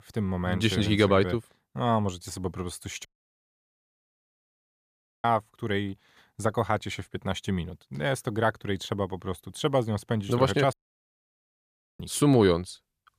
w tym momencie. 10 Więc gigabajtów. Sobie, no możecie sobie po prostu ściągnąć. gra, w której zakochacie się w 15 minut. Jest to gra, której trzeba po prostu trzeba z nią spędzić no trochę czasu, mechanizmu. Sumując,